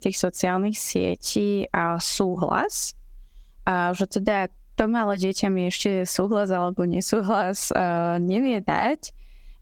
tých sociálnych sietí a súhlas, a že teda to malé dieťa mi ešte súhlas alebo nesúhlas a nevie dať,